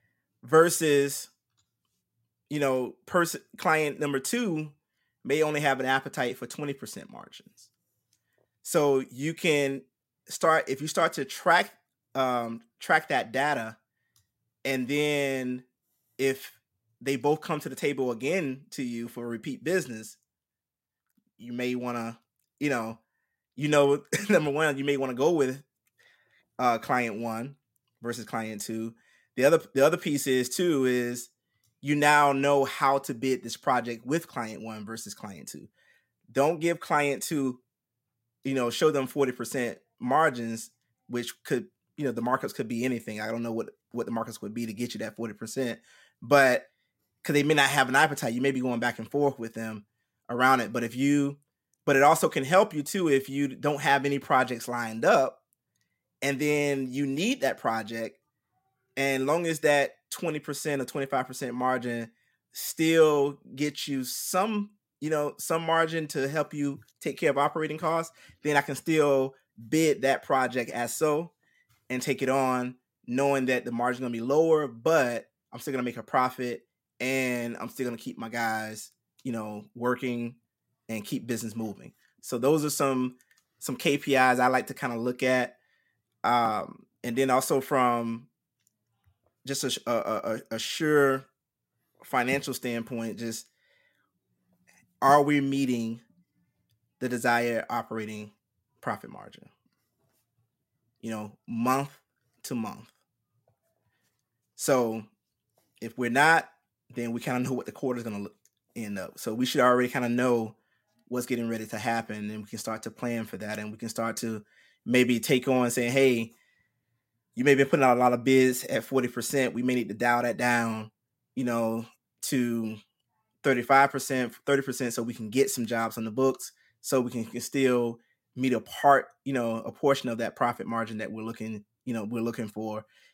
Versus, you know, person client number two may only have an appetite for twenty percent margins. So you can start if you start to track um, track that data, and then if they both come to the table again to you for a repeat business, you may want to, you know, you know, number one, you may want to go with uh, client one versus client two. The other the other piece is too is, you now know how to bid this project with client one versus client two. Don't give client two, you know, show them forty percent margins, which could you know the markets could be anything. I don't know what what the markets would be to get you that forty percent, but because they may not have an appetite, you may be going back and forth with them around it. But if you, but it also can help you too if you don't have any projects lined up, and then you need that project. And long as that twenty percent or twenty five percent margin still gets you some, you know, some margin to help you take care of operating costs, then I can still bid that project as so, and take it on, knowing that the margin gonna be lower, but I'm still gonna make a profit, and I'm still gonna keep my guys, you know, working, and keep business moving. So those are some some KPIs I like to kind of look at, um, and then also from just a a, a a sure financial standpoint just are we meeting the desired operating profit margin you know month to month so if we're not then we kind of know what the quarter is gonna end up so we should already kind of know what's getting ready to happen and we can start to plan for that and we can start to maybe take on saying hey, you may be putting out a lot of bids at 40%. We may need to dial that down, you know, to 35% 30% so we can get some jobs on the books so we can, can still meet a part, you know, a portion of that profit margin that we're looking, you know, we're looking for.